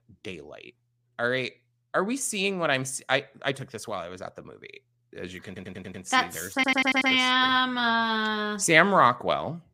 daylight all right are we seeing what i'm see- I, I took this while i was at the movie as you can that's see there's sam, the uh, sam rockwell